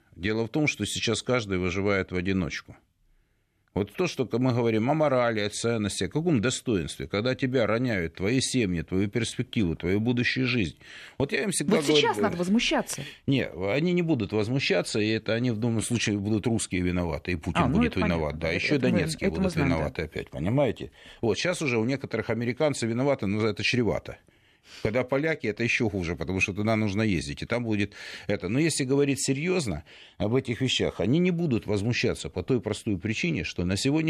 Дело в том, что сейчас каждый выживает в одиночку. Вот то, что мы говорим о морали, о ценности, о каком достоинстве, когда тебя роняют твои семьи, твои перспективы, твою будущую жизнь. Вот я им всегда вот говорю... Вот сейчас надо вы... возмущаться. Нет, они не будут возмущаться, и это они, в данном случае, будут русские виноваты, и Путин а, будет ну, это виноват. Понятно. Да, еще и донецкие мы, это будут мы знаем, виноваты да. опять, понимаете? Вот сейчас уже у некоторых американцев виноваты, но это чревато. Когда поляки это еще хуже, потому что туда нужно ездить, и там будет это. Но если говорить серьезно об этих вещах, они не будут возмущаться по той простой причине, что на